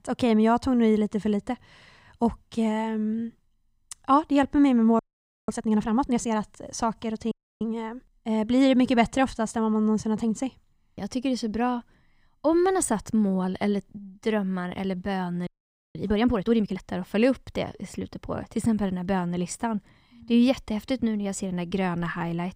okej, okay, jag tog nog i lite för lite. Och eh, ja, Det hjälper mig med målsättningarna framåt när jag ser att saker och ting eh, blir mycket bättre oftast än vad man någonsin har tänkt sig. Jag tycker det är så bra om man har satt mål eller drömmar eller böner i början på året då är det mycket lättare att följa upp det i slutet på året. Till exempel den här bönelistan. Det är jättehäftigt nu när jag ser den där gröna